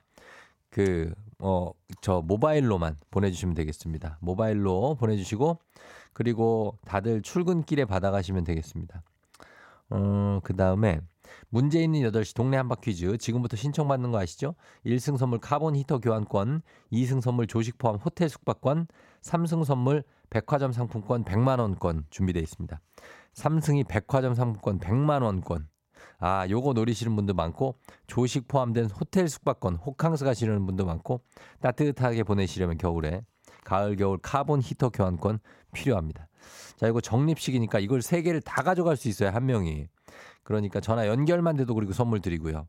그, 어, 저 모바일로만 보내주시면 되겠습니다. 모바일로 보내주시고, 그리고 다들 출근길에 받아가시면 되겠습니다. 어그 음 다음에, 문제 있는 8시 동네 한바퀴즈, 지금부터 신청받는 거 아시죠? 1승 선물 카본 히터 교환권, 2승 선물 조식 포함 호텔 숙박권, 3승 선물 백화점 상품권 100만원권 준비되어 있습니다. 3승이 백화점 상품권 100만원권. 아, 요거 노리시는 분도 많고, 조식 포함된 호텔 숙박권, 호캉스가시는 려 분도 많고, 따뜻하게 보내시려면 겨울에, 가을, 겨울 카본 히터 교환권 필요합니다. 자, 이거 정립식이니까 이걸 세 개를 다 가져갈 수있어야한 명이. 그러니까 전화 연결만 돼도 그리고 선물 드리고요